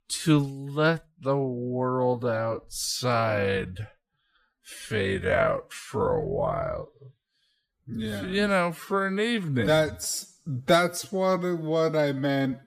to let the world outside fade out for a while. Yeah. you know for an evening that's that's what, what i meant